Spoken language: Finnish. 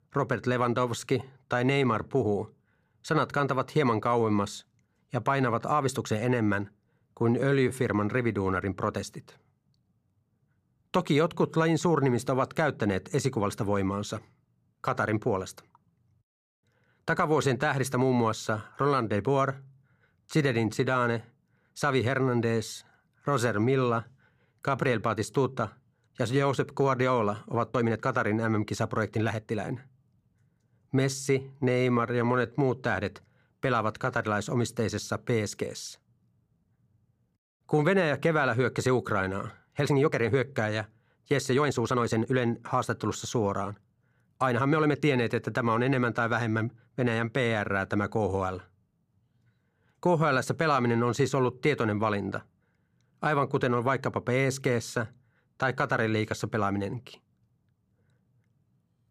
Robert Lewandowski tai Neymar puhuu, sanat kantavat hieman kauemmas ja painavat aavistuksen enemmän kuin öljyfirman rividuunarin protestit. Toki jotkut lain suurnimistä ovat käyttäneet esikuvallista voimaansa Katarin puolesta. Takavuosien tähdistä muun muassa Roland de Boer – Zidedin Zidane, Savi Hernandez, Roser Milla, Gabriel Batistuta ja Josep Guardiola ovat toimineet Katarin MM-kisaprojektin lähettiläinä. Messi, Neymar ja monet muut tähdet pelaavat katarilaisomisteisessa psg Kun Venäjä keväällä hyökkäsi Ukrainaa, Helsingin jokerin hyökkääjä Jesse Joensuu sanoi sen Ylen haastattelussa suoraan. Ainahan me olemme tienneet, että tämä on enemmän tai vähemmän Venäjän PR, tämä KHL khl pelaaminen on siis ollut tietoinen valinta, aivan kuten on vaikkapa psg tai Katarin liikassa pelaaminenkin.